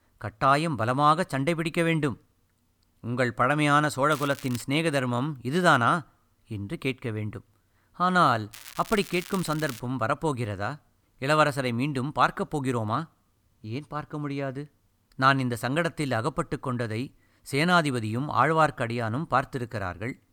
கட்டாயம் பலமாக சண்டை பிடிக்க வேண்டும் உங்கள் பழமையான சோழகுலத்தின் சிநேக தர்மம் இதுதானா என்று கேட்க வேண்டும் ஆனால் அப்படி கேட்கும் சந்தர்ப்பம் வரப்போகிறதா இளவரசரை மீண்டும் பார்க்கப் போகிறோமா ஏன் பார்க்க முடியாது நான் இந்த சங்கடத்தில் அகப்பட்டு கொண்டதை சேனாதிபதியும் ஆழ்வார்க்கடியானும் பார்த்திருக்கிறார்கள்